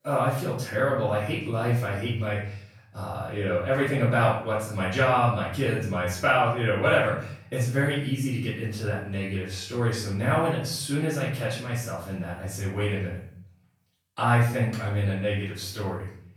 oh, I feel terrible. I hate life. I hate my, uh, you know, everything about what's in my job, my kids, my spouse, you know, whatever. It's very easy to get into that negative story. So now, when, as soon as I catch myself in that, I say, wait a minute, I think I'm in a negative story